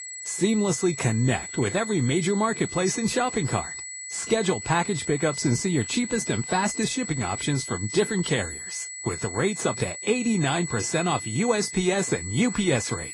Seamlessly connect with every major marketplace and shopping cart. Schedule package pickups and see your cheapest and fastest shipping options from different carriers, with rates up to 89% off USPS and UPS